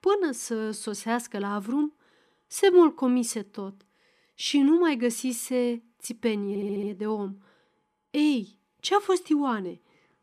până să sosească la avrum, se comise tot și nu mai găsise țipenie de om. Ei, ce-a fost Ioane?"